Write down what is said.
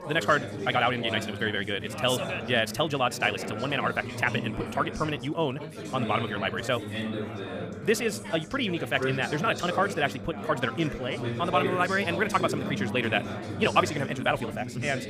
the next card I got out in game nights and it was very, very good. It's oh, tell so good. Yeah, it's Tell Jalad Stylus. It's a one mana artifact. You tap it and put target permanent you own on the bottom of your library. So this is a pretty unique effect in that there's not a ton of cards that actually put cards that are in play on the bottom of the library. And we're gonna talk about some of the creatures later that you know obviously you're going to have enter the battlefield effects mm-hmm. and